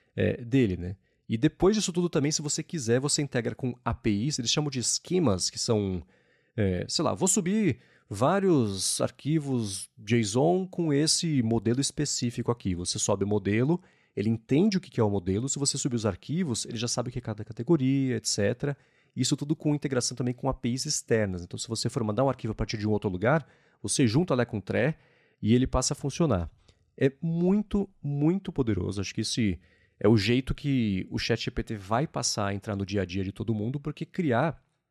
é, dele, né? E depois disso tudo também, se você quiser, você integra com APIs, eles chamam de esquemas, que são... É, sei lá, vou subir vários arquivos JSON com esse modelo específico aqui. Você sobe o modelo, ele entende o que é o modelo. Se você subir os arquivos, ele já sabe o que é cada categoria, etc. Isso tudo com integração também com APIs externas. Então, se você for mandar um arquivo a partir de um outro lugar, você junta lá com o TRE e ele passa a funcionar. É muito, muito poderoso. Acho que esse é o jeito que o ChatGPT vai passar a entrar no dia a dia de todo mundo, porque criar.